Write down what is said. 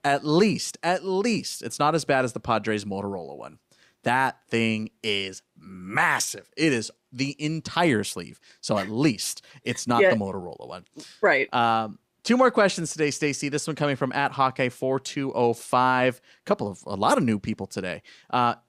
at least, at least, it's not as bad as the Padres Motorola one that thing is massive it is the entire sleeve so at least it's not yeah. the Motorola one right um Two more questions today, Stacy. This one coming from at Hawkeye four two zero five. A couple of a lot of new people today.